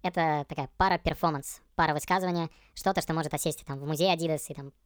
это такая пара перформанс, пара высказывания, что-то, что может осесть там в музее Адидас и там